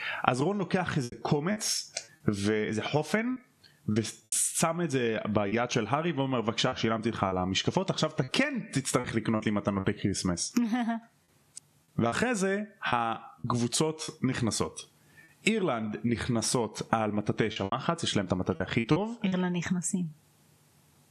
אז רון לוקח איזה קומץ ואיזה חופן ושם את זה ביד של הארי ואומר בבקשה שילמתי לך על המשקפות עכשיו אתה כן תצטרך לקנות לי מתנות לקריסמס. ואחרי זה הקבוצות נכנסות. אירלנד נכנסות על מטטי שמחץ יש להם את המטטי הכי טוב. אירלנד נכנסים. נבחרת אירלנד. כן.